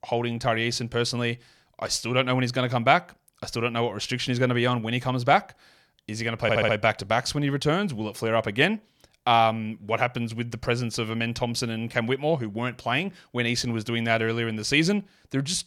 holding Tari Eason personally. I still don't know when he's going to come back. I still don't know what restriction he's going to be on when he comes back. Is he going to play back-to-backs when he returns? Will it flare up again? Um, what happens with the presence of Amen Thompson and Cam Whitmore who weren't playing when Eason was doing that earlier in the season? There are just